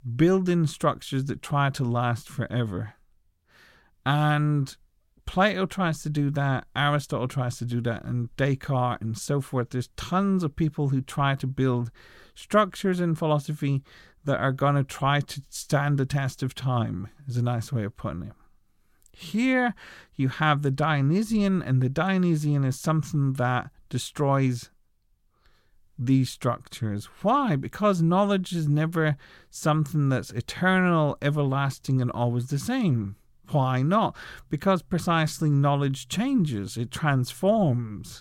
building structures that try to last forever and Plato tries to do that, Aristotle tries to do that, and Descartes and so forth. There's tons of people who try to build structures in philosophy that are going to try to stand the test of time, is a nice way of putting it. Here you have the Dionysian, and the Dionysian is something that destroys these structures. Why? Because knowledge is never something that's eternal, everlasting, and always the same. Why not? Because precisely knowledge changes, it transforms.